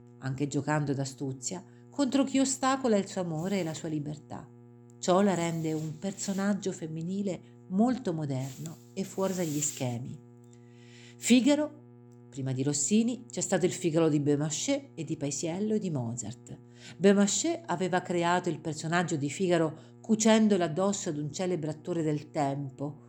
anche giocando d'astuzia, contro chi ostacola il suo amore e la sua libertà. Ciò la rende un personaggio femminile molto moderno e fuori dagli schemi. Figaro. Prima di Rossini c'è stato il Figaro di Bemaché e di Paesiello e di Mozart. Bemaché aveva creato il personaggio di Figaro cucendolo addosso ad un celebre attore del tempo,